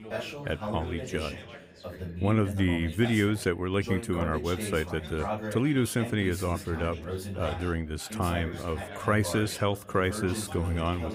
at Polly Judd. One of the videos that we're linking to on our website that the Toledo Symphony has offered up uh, during this time of crisis, health crisis going on